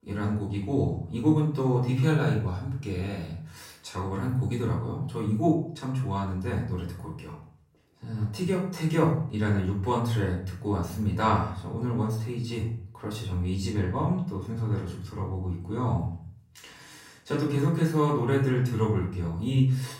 곡이고 이 곡은 또 DPR 라이브와 함께 작업을 한 곡이더라고요. 저이곡참 좋아하는데 노래 듣고 올게요. 자, 티격태격이라는 6번 트랙 듣고 왔습니다. 자, 오늘 원스테이지, 크러쉬 정규 2집 앨범 또 순서대로 쭉 들어보고 있고요. 자또 계속해서 노래들 들어볼게요.